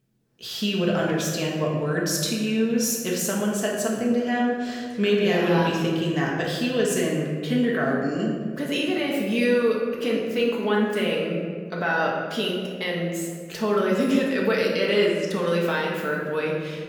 he would understand what words to use if someone said something to him, maybe yeah. I wouldn't be thinking that. But he was in kindergarten. Because even if you can think one thing about pink and Totally, think it it is totally fine for a boy